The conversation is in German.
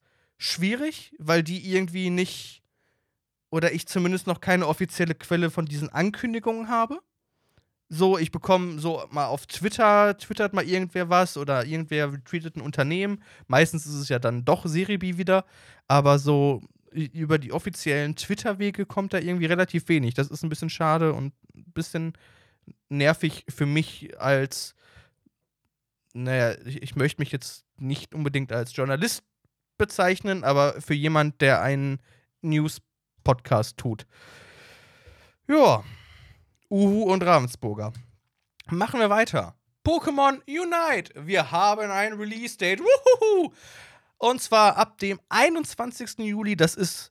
schwierig, weil die irgendwie nicht, oder ich zumindest noch keine offizielle Quelle von diesen Ankündigungen habe. So, ich bekomme so mal auf Twitter, twittert mal irgendwer was oder irgendwer tweetet ein Unternehmen. Meistens ist es ja dann doch Serie B wieder. Aber so über die offiziellen Twitter-Wege kommt da irgendwie relativ wenig. Das ist ein bisschen schade und ein bisschen nervig für mich als... Naja, ich, ich möchte mich jetzt nicht unbedingt als Journalist bezeichnen, aber für jemand, der einen News-Podcast tut. ja Uhu und Ravensburger. Machen wir weiter. Pokémon Unite. Wir haben ein Release-Date. Woo-hoo-hoo. Und zwar ab dem 21. Juli, das ist